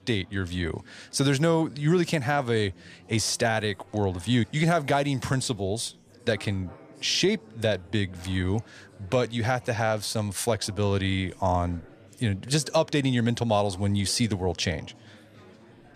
your view. So there's no, you really can't have a a static world view. You can have guiding principles that can shape that big view, but you have to have some flexibility on. You know, just updating your mental models when you see the world change.